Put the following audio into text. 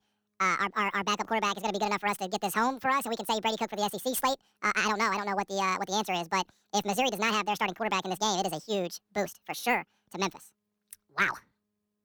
Uh, Our our our backup quarterback is going to be good enough for us to get this home for us, and we can save Brady Cook for the SEC slate. Uh, I I don't know. I don't know what the uh, what the answer is, but if Missouri does not have their starting quarterback in this game, it is a huge boost for sure to Memphis. Wow.